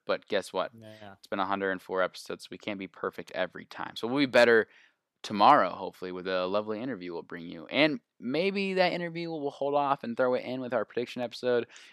But guess what? Yeah. It's been 104 episodes. We can't be perfect every time. So we'll be better tomorrow hopefully with a lovely interview we'll bring you and maybe that interview will hold off and throw it in with our prediction episode